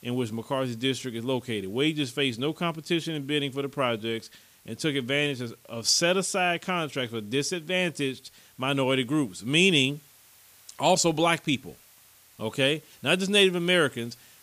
in which McCarthy's district is located. Wages face no competition in bidding for the projects. And took advantage of set aside contracts with disadvantaged minority groups, meaning also black people. Okay? Not just Native Americans.